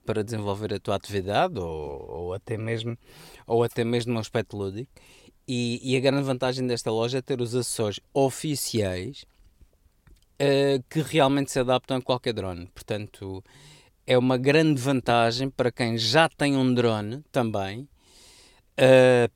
para desenvolver a tua atividade ou, ou até mesmo ou até mesmo um aspecto lúdico e, e a grande vantagem desta loja é ter os acessórios oficiais uh, que realmente se adaptam a qualquer Drone portanto é uma grande vantagem para quem já tem um drone também uh,